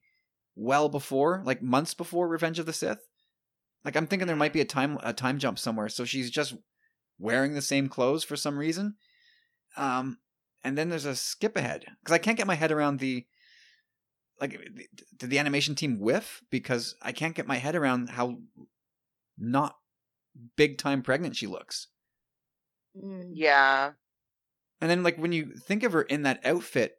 well before, like months before Revenge of the Sith. Like, I'm thinking there might be a time a time jump somewhere. So she's just wearing the same clothes for some reason um, and then there's a skip ahead because i can't get my head around the like did the, the animation team whiff because i can't get my head around how not big time pregnant she looks yeah and then like when you think of her in that outfit